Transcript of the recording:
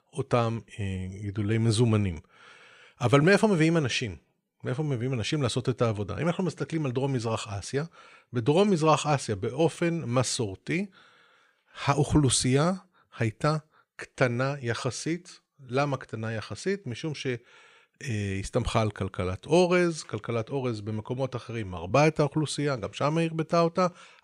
אותם אה, גידולי מזומנים. אבל מאיפה מביאים אנשים? מאיפה מביאים אנשים לעשות את העבודה? אם אנחנו מסתכלים על דרום-מזרח אסיה, בדרום-מזרח אסיה, באופן מסורתי, האוכלוסייה הייתה קטנה יחסית. למה קטנה יחסית? משום ש... הסתמכה על כלכלת אורז, כלכלת אורז במקומות אחרים מרבה את האוכלוסייה, גם שם הרבתה אותה,